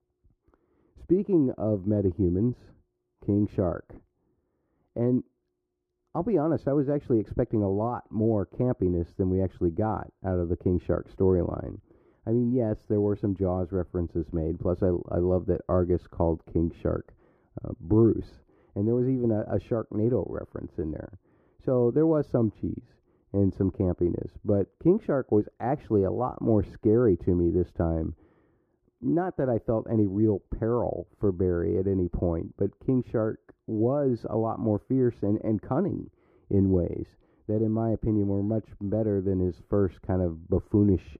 Speaking of metahumans, King Shark. And I'll be honest, I was actually expecting a lot more campiness than we actually got out of the King Shark storyline. I mean, yes, there were some Jaws references made. Plus, I, I love that Argus called King Shark uh, Bruce. And there was even a, a Sharknado reference in there. So there was some cheese and some campiness. But King Shark was actually a lot more scary to me this time. Not that I felt any real peril for Barry at any point, but King Shark was a lot more fierce and, and cunning in ways. That, in my opinion, were much better than his first kind of buffoonish